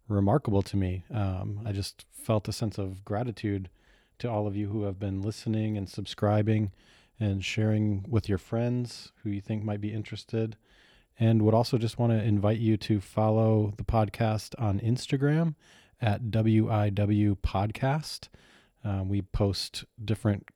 remarkable to me um, i just felt a sense of gratitude to all of you who have been listening and subscribing and sharing with your friends who you think might be interested and would also just want to invite you to follow the podcast on instagram at w i w podcast um, we post different